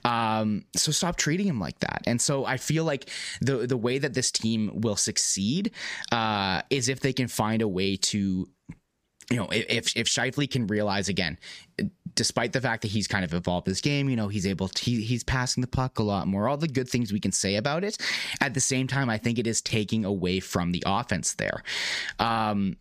Um, so stop treating him like that. And so I feel like the the way that this team will succeed uh, is if they can find a way to, you know, if, if Shifley can realize again despite the fact that he's kind of evolved this game, you know, he's able to, he, he's passing the puck a lot more, all the good things we can say about it. At the same time, I think it is taking away from the offense there. Um,